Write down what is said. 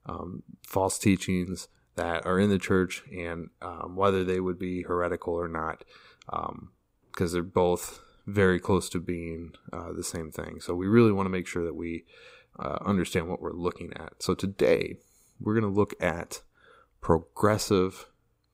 false teachings that are in the church and um, whether they would be heretical or not because um, they're both very close to being uh, the same thing. So, we really want to make sure that we uh, understand what we're looking at. So, today we're going to look at progressive